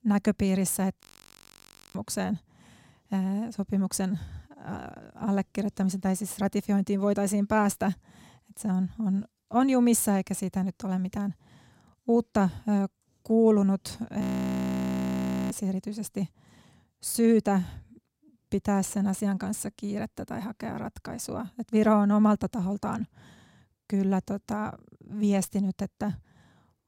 näköpiirissä, että, sopimukseen, sopimuksen allekirjoittamisen tai siis ratifiointiin voitaisiin päästä. Että se on, on, on jumissa, eikä siitä nyt ole mitään uutta kuulunut, enkä olisi erityisesti syytä pitää sen asian kanssa kiirettä tai hakea ratkaisua. Et Viro on omalta taholtaan kyllä tota viestinyt, että